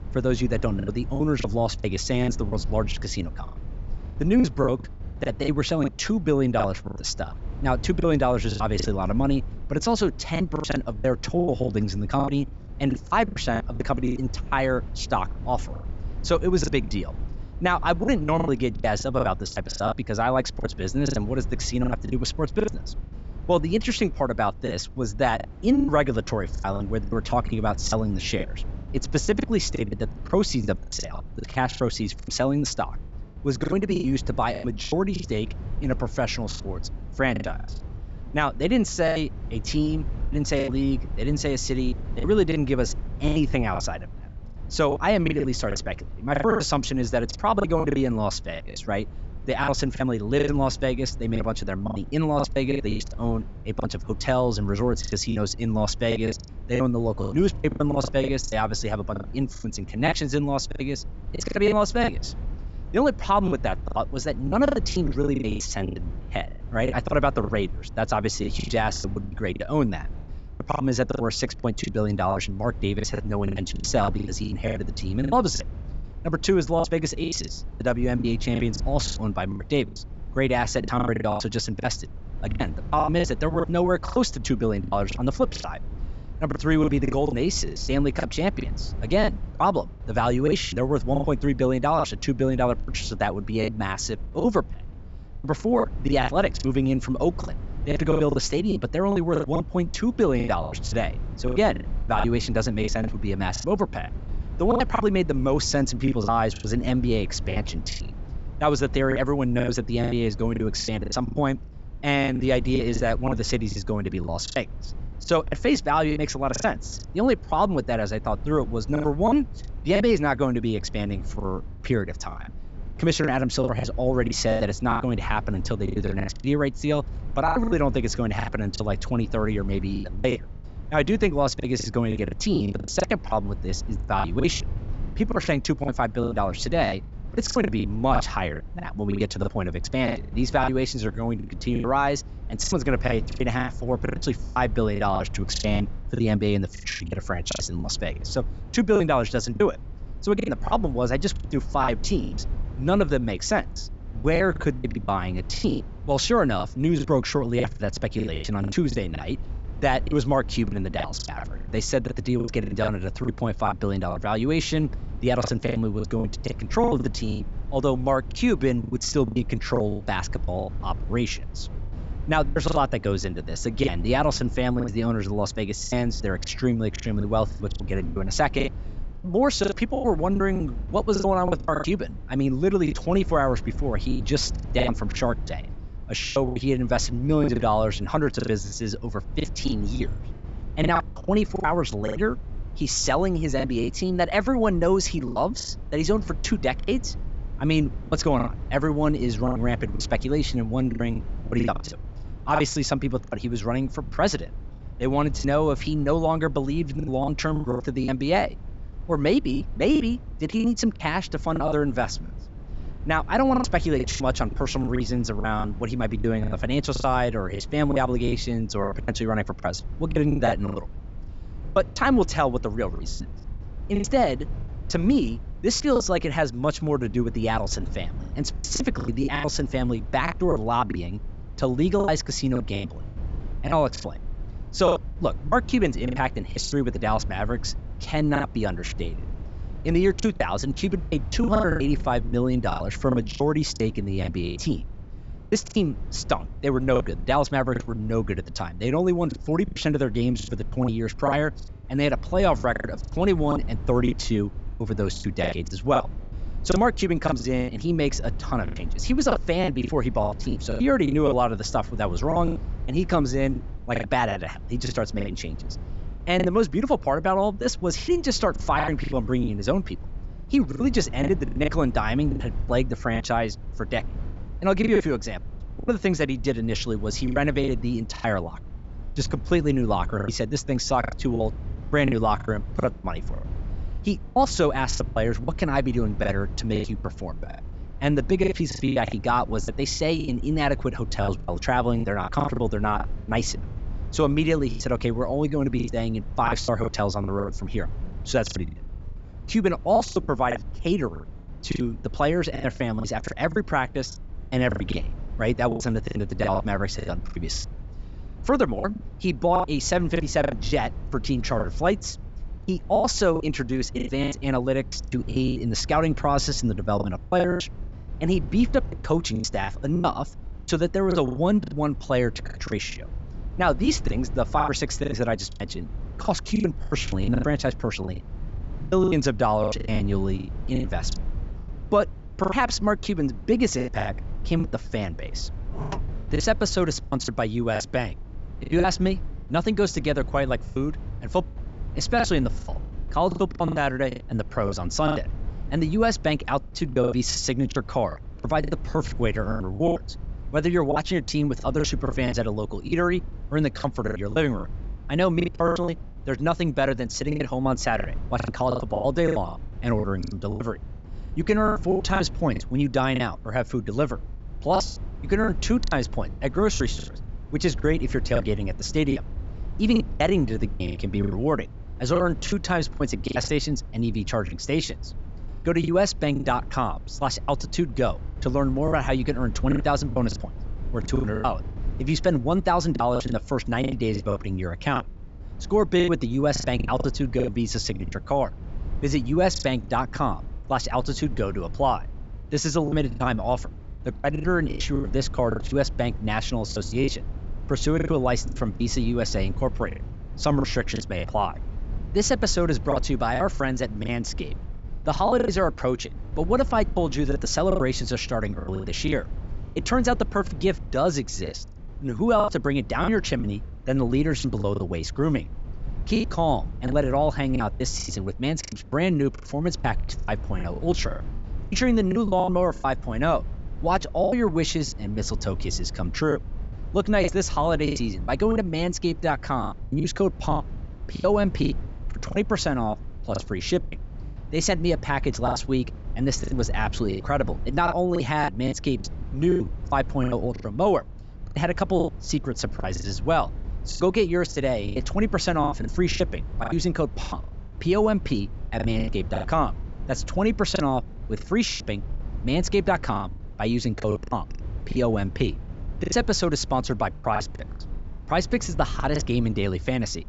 for those of you that don't know, the owners of Las Vegas Sands, the world's largest casino company, the news broke that they were selling $2 billion worth of stock. Now, $2 billion is obviously a lot of money, but it's also 10% of their total holdings in the company and 5% of the company's entire stock offering. So, it was a big deal. Now, I wouldn't normally get jazzed up about this type of stuff because I like sports business. And what does the casino have to do with sports business? Well, the interesting part about this was that in the regulatory filing where they were talking about selling the shares, it specifically stated that the proceeds of the sale, this cash proceeds from selling the stock, was going to be used to buy a majority stake in a professional sports franchise. Now, they didn't say a team, they didn't say a league, they didn't say a city. They really didn't give us anything outside of that. So I immediately start speculating. My first assumption is that it's probably going to be in Las Vegas, right? The Adelson family lives in Las Vegas. They made a bunch of their money in Las Vegas. They used to own a bunch of hotels and resorts and casinos in Las Vegas. They own the local newspaper in Las Vegas. They obviously have a bunch of influence and connections in Las Vegas. It's got to be in Las Vegas. The only problem with that thought was that none of the teams really made sense in my head. Right? I thought about the Raiders. That's obviously a huge asset. It would be great to own that. The problem is that they're worth six point two billion dollars, and Mark Davis has no intention to sell because he inherited the team and loves it. Number 2 is Las Vegas Aces, the WNBA champions also owned by Mark Davis. Great Asset Tom Brady also just invested. Again, the problem is that they're worth nowhere close to 2 billion dollars on the flip side. Number 3 would be the Golden Aces, Stanley Cup champions. Again, problem, the valuation. They're worth 1.3 billion dollars, a 2 billion dollar purchase of that would be a massive overpay. Number 4, the Athletics moving in from Oakland. They have to go build a stadium, but they're only worth 1.2 billion dollars today. So again, the valuation doesn't make sense would be a massive overpay. The one that probably made the most sense in people's eyes was an NBA expansion team. That was the theory. Everyone knows that the NBA is going to expand at some point, And the idea is that one of the cities is going to be Las Vegas. So at face value, it makes a lot of sense. The only problem with that, as I thought through it, was number one, the NBA is not going to be expanding for a period of time. Commissioner Adam Silver has already said that it's not going to happen until they do their next meteorite deal. But I really don't think it's going to happen until like 2030 or maybe even later. Now, I do think Las Vegas is going to get a team, but the second problem with this is the valuation. People are saying $2.5 billion today, but it's going to be much higher than that when we get to the point of expansion. These valuations are going to continue to rise, and someone's going to pay three and a half, four, potentially five billion dollars to expand for the NBA in the future to get a franchise in Las Vegas. So $2 billion doesn't do it. So again, the problem was I just went through five teams. None of them make sense. Where could they be buying a team? Well, sure enough, news broke shortly after that speculation on Tuesday night. That it was Mark Cuban and the Dallas Mavericks. They said that the deal was getting done at a $3.5 billion valuation. The Adelson family was going to take control of the team, although Mark Cuban would still be in control of basketball operations. Now, there's a lot that goes into this. Again, the Adelson family is the owners of the Las Vegas Sands. They're extremely, extremely wealthy, which we'll get into in a second. But more so, people were wondering what was going on with Mark Cuban. I mean, literally 24 hours before, he had just stepped down from Shark Tank. A show where he had invested millions of dollars in hundreds of businesses over 15 years. And now, 24 hours later, he's selling his NBA team that everyone knows he loves, that he's owned for two decades. I mean, what's going on? Everyone is running rampant with speculation and wondering what he's up to. Obviously, some people thought he was running for president. They wanted to know if he no longer believed in the long term growth of the NBA, or maybe, maybe, did he need some cash to fund other investments? Now, I don't want to speculate too much on personal reasons around what he might be doing on the financial side or his family obligations or potentially running for president. We'll get into that in a little bit. But time will tell what the real reason is. Instead, to me, this feels like it has much more to do with the Adelson family and specifically the Adelson family backdoor lobbying to legalize casino gambling. And I'll explain. So, look, Mark Cuban's impact in history with the Dallas Mavericks cannot be understated. In the year 2000, Cuban paid $285 million for a majority stake in the NBA team. This team stunk. They were no good. The Dallas Mavericks were no good at the time. They'd only won 40% of their games over the 20 years prior, and they had a playoff record of 21 and 32 over those two decades as well. So Mark Cuban comes in, and he makes a ton of changes. He was a fan before he bought the team, so he already knew a lot of the stuff that was wrong, and he comes in like a bad out of hell. He just starts making changes. And the most beautiful part about all of this was he didn't just start firing people and bringing in his own people. He really just ended the nickel and diming that had plagued the franchise for decades. And I'll give you a few examples. One of the things that he did initially was he renovated the entire locker room, just completely new locker room. He said, This thing sucks, too old, brand new locker room, put up the money for it. He also asked the players, What can I be doing better to make you perform better? And the biggest piece of feedback he got was that they stay in inadequate hotels while traveling. They're not comfortable, they're not nice enough. So immediately he said, okay, we're only going to be staying in five-star hotels on the road from here on out. So that's what he did. Cuban also provided catering to the players and their families after every practice and every game, right? That wasn't a thing that the Dallas Mavericks had done previously. Furthermore, he bought a 757 jet for team charter flights. He also introduced advanced analytics to aid in the scouting process and the development of players. And he beefed up the coaching staff enough so that there was a one-to-one player to coach ratio now these things, the five or six things that i just mentioned, cost cuban personally and the franchise personally millions of dollars annually in investment. but perhaps mark cuban's biggest impact came with the fan base. this episode is sponsored by us bank. if you ask me, nothing goes together quite like food and football, especially in the fall. college football on saturday and the pros on sunday. and the us bank altitude go visa signature card provides the perfect way to earn rewards. whether you're watching a your team with other super fans at a local eatery, or in the comfort of your living room. I know me personally, there's nothing better than sitting at home on Saturday, watching college football all day long, and ordering some delivery. You can earn four times points when you dine out or have food delivered. Plus, you can earn two times points at grocery stores, which is great if you're tailgating at the stadium. Even getting to the game can be rewarding, as you'll earn two times points at gas stations and EV charging stations. Go to usbank.com slash altitude go to learn more about how you can earn 20,000 bonus points or $200. If you spend $1,000 in the first 90 days of opening your account, score big with the U.S. Bank Altitude Go Visa Signature Card. Visit usbank.com slash altitude go to apply. This is a limited time offer. The creditor and issuer of this card is U.S. Bank National Association. Pursue it to a license from Visa USA Incorporated. Some restrictions may apply. This episode is brought to you by our friends at Manscaped. The holidays are approaching, but what if I told you that the celebrations are starting early this year? It turns out the perfect gift does exist. And who else to bring it down your chimney than the leaders in below the waist grooming? Keep calm and let it all hang out this season with Manscaped's brand new performance package 5.0 Ultra, featuring the new lawnmower 5.0. Watch all your wishes and mistletoe kisses come true. Look nice this holiday season by going to manscaped.com and use code POMP POMP for 20% off plus free shipping. They sent me a package last week, and this thing was absolutely incredible. It not only had Manscaped's new 5.0 Ultra mower. But it had a couple secret surprises as well. So go get yours today and get 20% off and free shipping by using code POMP, P O M P, at manscaped.com. That's 20% off with free shipping at manscaped.com by using code POMP, P O M P. This episode is sponsored by Prize Picks. Prize Picks is the hottest game in Daily Fantasy,